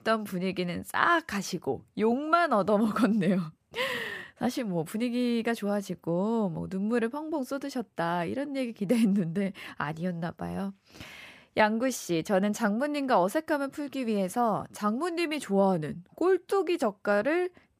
분위기는 싹 가시고 욕만 얻어먹었네요. 사실 뭐 분위기가 좋아지고 뭐 눈물을 펑펑 쏟으셨다. 이런 얘기 기대했는데 아니었나 봐요. 양구 씨 저는 장모님과 어색함을 풀기 위해서 장모님이 좋아하는 꼴뚜기 젓갈을